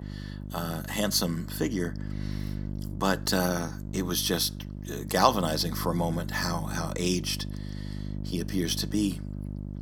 uh, handsome figure. But uh, it was just galvanizing for a moment how how aged he appears to be.